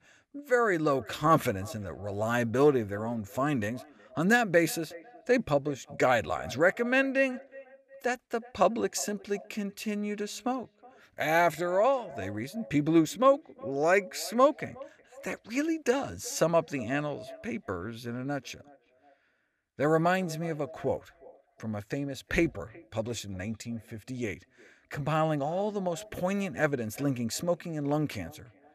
very low confidence in the reliability of their own findings. On that basis, they published guidelines recommending that the public simply continue to smoke. After all, they reasoned people who smoke like smoking. That really does sum up the Annals' papers in a nutshell. That reminds me of a quote from a famous paper published in 1958, compiling all the most poignant evidence linking smoking and lung cancer